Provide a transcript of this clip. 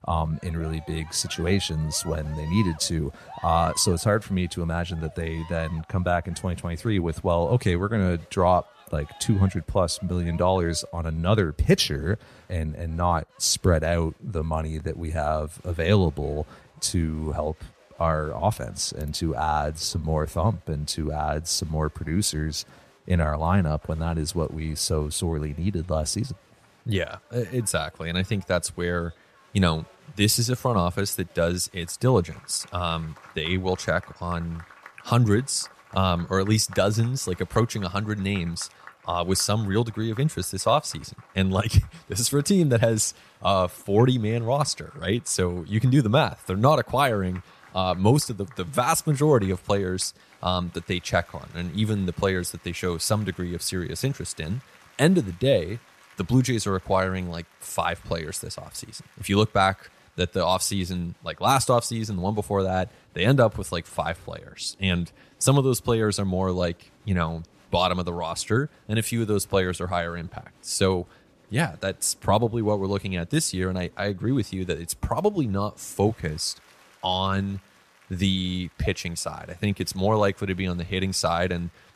um, in really big situations when they needed to. Uh, so it's hard for me to imagine that they then come back in 2023 with well, okay, we're gonna drop like 200 plus million dollars on another pitcher and and not spread out the money that we have available to help. Our offense and to add some more thump and to add some more producers in our lineup when that is what we so sorely needed last season. Yeah, exactly. And I think that's where, you know, this is a front office that does its diligence. Um, they will check on hundreds, um, or at least dozens, like approaching a hundred names, uh, with some real degree of interest this offseason. And like, this is for a team that has a 40-man roster, right? So you can do the math. They're not acquiring uh, most of the, the vast majority of players um, that they check on and even the players that they show some degree of serious interest in, end of the day, the Blue Jays are acquiring like five players this offseason. If you look back that the offseason, like last offseason, the one before that, they end up with like five players. And some of those players are more like, you know, bottom of the roster. And a few of those players are higher impact. So yeah, that's probably what we're looking at this year. And I, I agree with you that it's probably not focused on the pitching side i think it's more likely to be on the hitting side and